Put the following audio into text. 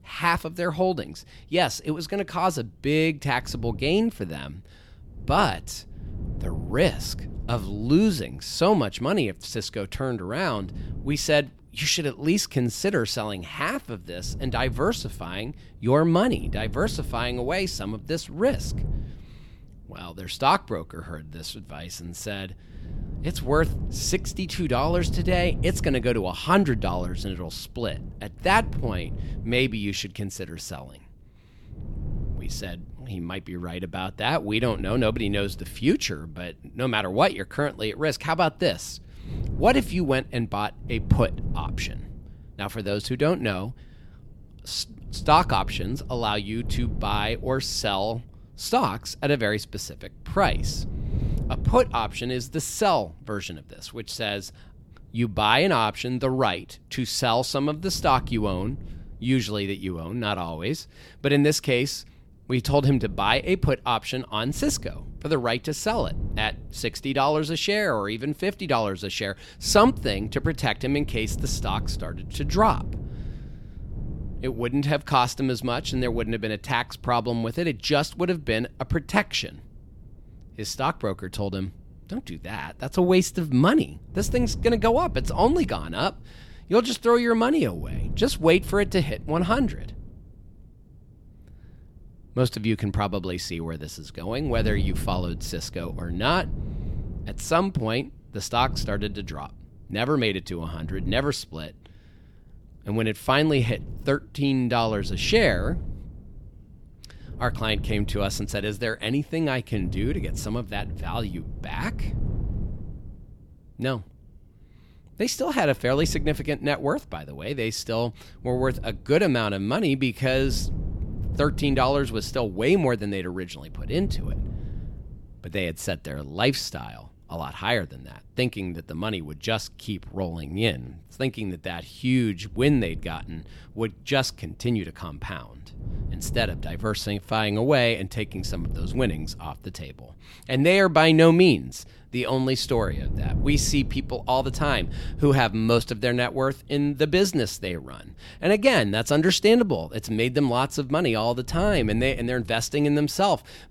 Half of their holdings. Yes, it was going to cause a big taxable gain for them, but the risk of losing so much money if Cisco turned around, we said, you should at least consider selling half of this and diversifying your money, diversifying away some of this risk. Well, their stockbroker heard this advice and said, it's worth $62 today. It's going to go to $100 and it'll split. At that point, maybe you should consider selling. We said, he might be right about that. We don't know. Nobody knows the future, but no matter what, you're currently at risk. How about this? What if you went and bought a put option? Now, for those who don't know, st- stock options allow you to buy or sell stocks at a very specific price. A put option is the sell version of this, which says, you buy an option, the right to sell some of the stock you own, usually that you own, not always. But in this case, we told him to buy a put option on Cisco for the right to sell it at $60 a share or even $50 a share, something to protect him in case the stock started to drop. It wouldn't have cost him as much and there wouldn't have been a tax problem with it. It just would have been a protection. His stockbroker told him. Don't do that. That's a waste of money. This thing's going to go up. It's only gone up. You'll just throw your money away. Just wait for it to hit 100. Most of you can probably see where this is going, whether you followed Cisco or not. At some point, the stock started to drop, never made it to 100, never split. And when it finally hit $13 a share, our client came to us and said, Is there anything I can do to get some of that value back? No. They still had a fairly significant net worth, by the way. They still were worth a good amount of money because $13 was still way more than they'd originally put into it. But they had set their lifestyle a lot higher than that, thinking that the money would just keep rolling in, thinking that that huge win they'd gotten would just continue to compound instead of diversifying away and taking some of those winnings off the table and they are by no means the only story of that we see people all the time who have most of their net worth in the business they run and again that's understandable it's made them lots of money all the time and they and they're investing in themselves